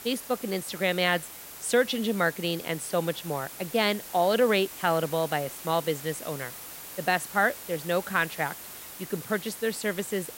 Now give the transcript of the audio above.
Facebook and Instagram ads, search engine marketing, and so much more. Again, all at a rate palatable by a small business owner. The best part, there's no contract. You can purchase their services